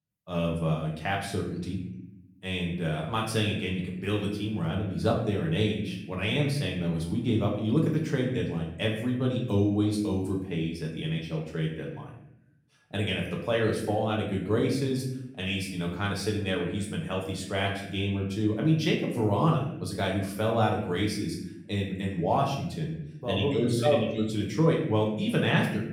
of uh, cap certainty, and uh, I'm not saying again you could build a team around him. He's up there in age. What I am saying though is we gave up, and you look at the trade deadline. Everybody always overpays at the NHL trade deadline. And again, if the player has fallen out of good graces and he's, you know, kind of sitting there where he's been healthy scratched a game or two. I mean, Jacob Verana was a guy who fell out of graces. In, in washington well, and, he goes, was and he goes to detroit well even after,